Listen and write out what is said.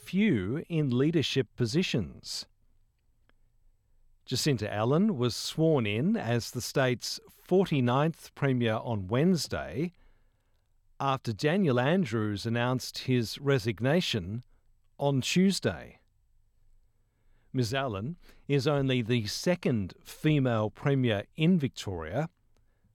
few in leadership positions. Jacinta Allen was sworn in as the state's 49th Premier on Wednesday after Daniel Andrews announced his resignation on Tuesday. Ms Allen is only the second female Premier in Victoria